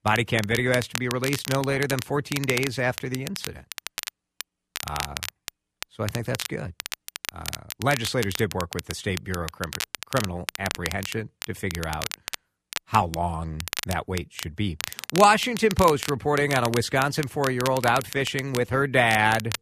Body cam video has to be released no later than 14 days after the incident. Uh, so I think that's good. Uh, legislators did work with the State Bureau of Criminal Apprehension to figure out how long that wait should be. Washington Post reporting on a Wisconsin four year old out fishing with her dad.